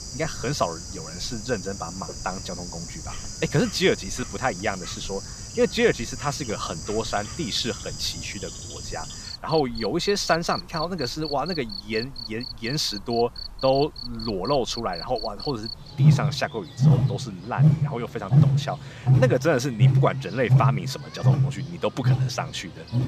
应该很少有人是认真把马当交通工具吧？诶可是吉尔吉斯不太一样的是说，因为吉尔吉斯它是一个很多山、地势很崎岖的国家，然后有一些山上，你看到那个是哇，那个岩岩岩石多都裸露出来，然后哇，或者是。地上下过雨之后都是烂泥，然后又非常陡峭，那个真的是你不管人类发明什么交通工具，你都不可能上去的